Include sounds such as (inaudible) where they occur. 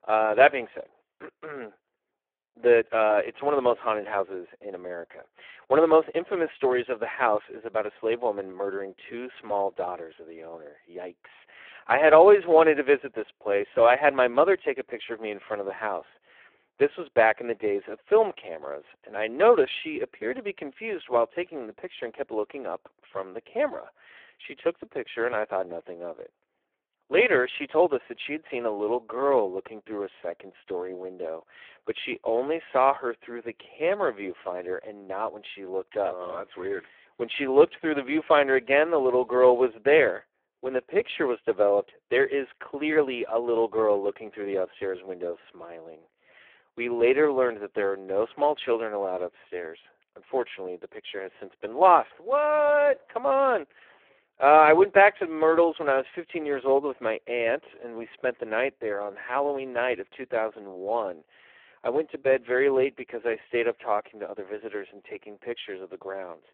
that being said,, (clears throat) that uh, it's one of the most haunted houses in America. One of the most infamous stories of the house is about a slave woman murdering two small daughters of the owner, Yikes. I had always wanted to visit this place, so I had my mother take a picture of me in front of the house. This was back in the days of film cameras, and I noticed she appeared to be confused while taking the picture and kept looking up from the camera. She took the picture, and I thought nothing of it. Later, she told us that she had seen a little girl looking through a second story window, but she only saw her through the camera viewfinder and not when she looked up. Oh, that's weird. When she looked through the viewfinder again, the little girl was there. When the picture was developed, there is clearly a little girl looking through the upstairs window smiling. We later learned that there are no small children allowed upstairs. Unfortunately, the picture has since been lost. What? Come on. Uh, I went back to Myrtle's when I was 15 years old with my aunt, and we spent the night there on Halloween night of 2001. I went to bed very late because I stayed up talking to other visitors and taking pictures of the grounds.